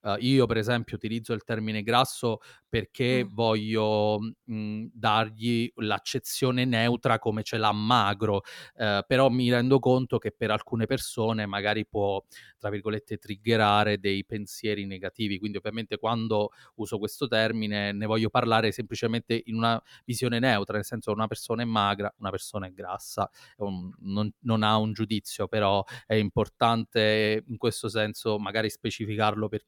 Uh, io per esempio utilizzo il termine grasso perché mm. voglio mh, dargli l'accezione neutra come ce l'ha magro, uh, però mi rendo conto che per alcune persone magari può, tra virgolette, triggerare dei pensieri negativi. Quindi ovviamente quando uso questo termine ne voglio parlare semplicemente in una visione neutra, nel senso una persona è magra, una persona è grassa, è un, non, non ha un giudizio, però è importante in questo senso magari specificarlo per